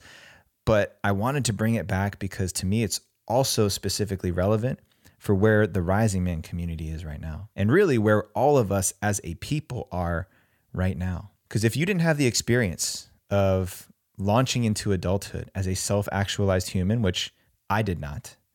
but I wanted to bring it back because to me, it's also specifically relevant for where the rising man community is right now, and really where all of us as a people are right now. Because if you didn't have the experience of launching into adulthood as a self actualized human, which I did not,